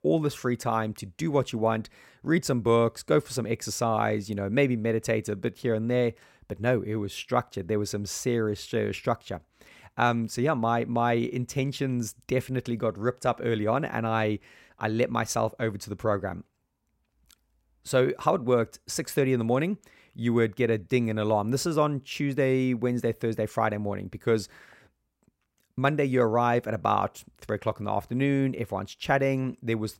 all this free time to do what you want, read some books, go for some exercise, you know, maybe meditate a bit here and there." But no, it was structured. There was some serious, serious structure. Um, so yeah, my my intentions definitely got ripped up early on, and I I let myself over to the program. So how it worked: six thirty in the morning. You would get a ding and alarm. This is on Tuesday, Wednesday, Thursday, Friday morning because Monday you arrive at about three o'clock in the afternoon. Everyone's chatting. There was